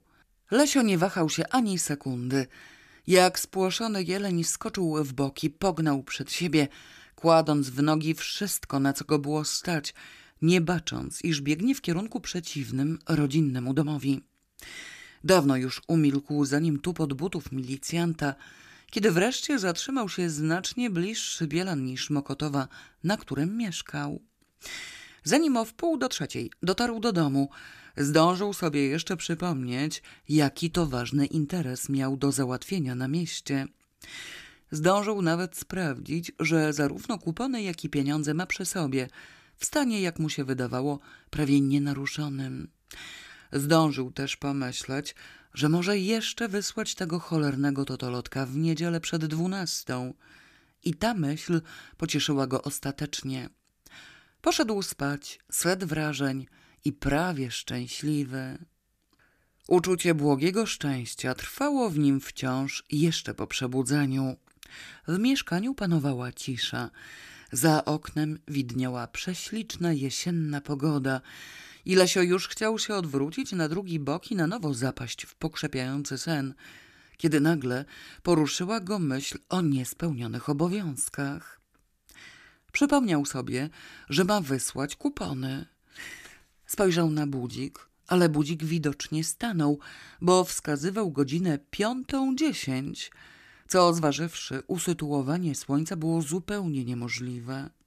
Lesio nie wahał się ani sekundy. Jak spłoszony jeleń skoczył w boki, pognał przed siebie, kładąc w nogi wszystko, na co go było stać, nie bacząc, iż biegnie w kierunku przeciwnym rodzinnemu domowi. Dawno już umilkł zanim tu pod butów milicjanta, kiedy wreszcie zatrzymał się znacznie bliższy bielan niż mokotowa, na którym mieszkał. Zanim o w pół do trzeciej dotarł do domu. Zdążył sobie jeszcze przypomnieć, jaki to ważny interes miał do załatwienia na mieście. Zdążył nawet sprawdzić, że zarówno kupony, jak i pieniądze ma przy sobie, w stanie, jak mu się wydawało, prawie nienaruszonym. Zdążył też pomyśleć, że może jeszcze wysłać tego cholernego totolotka w niedzielę przed dwunastą. I ta myśl pocieszyła go ostatecznie. Poszedł spać, sled wrażeń, i prawie szczęśliwe. Uczucie błogiego szczęścia trwało w nim wciąż jeszcze po przebudzeniu. W mieszkaniu panowała cisza. Za oknem widniała prześliczna jesienna pogoda. lasio już chciał się odwrócić na drugi bok i na nowo zapaść w pokrzepiający sen. Kiedy nagle poruszyła go myśl o niespełnionych obowiązkach. Przypomniał sobie, że ma wysłać kupony. Spojrzał na budzik, ale budzik widocznie stanął, bo wskazywał godzinę piątą 5.10, co, zważywszy, usytuowanie słońca było zupełnie niemożliwe.